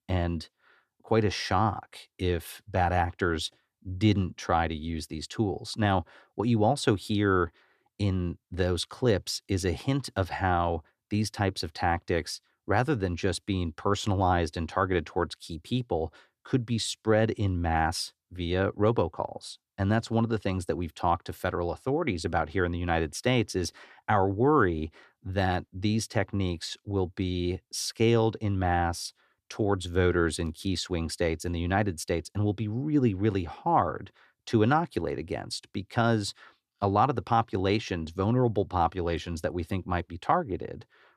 and quite a shock if bad actors didn't try to use these tools. Now, what you also hear in those clips is a hint of how these types of tactics, rather than just being personalized and targeted towards key people, could be spread in mass via robocalls. And that's one of the things that we've talked to federal authorities about here in the United States is our worry that these techniques will be scaled in mass towards voters in key swing states in the United States and will be really really hard to inoculate against because a lot of the populations, vulnerable populations that we think might be targeted